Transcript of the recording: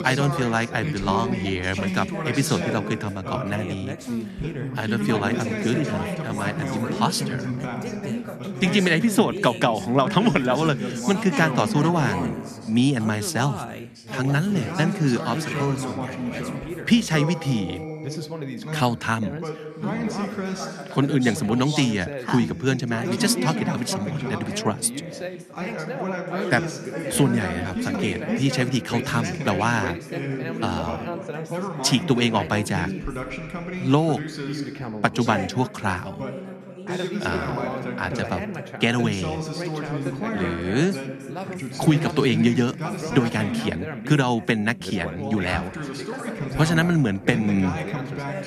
I don't feel like I belong here เหมือนกับเอพิส od ที่เราเคยทำมาก่อนหน้านี้ hmm. I don't feel like I'm good enough am I an imposter จริงๆเป็นไอพิโ od เก่าๆของเราทั้งหมดแล้วเลยมันคือ การต่อสู้ระหว่าง me and myself ทั้งนั้นเลยนั่นคือ obstacle ส่วนใหญ่พี่ใช้วิธีเข้าทำ คนอื่นอย่างสมมุน,น้องจีอ่ะคุย กับเพื่อนใช่ไหม we just talk it out with someone that we trust ส่วนใหญ่นะครับสังเกตพี่ใช้วิธีเข้าทำแปลว่าฉีกตัวเองออกไปจากโลกปัจจุบันชั่วคราวอา,อาจจะแบบ getaway หรือคุยกับตัวเองเยอะๆโดยการเขียนคือเราเป็นนักเขียนอยู่แล้วเพราะฉะนั้นมันเหมือนเป็น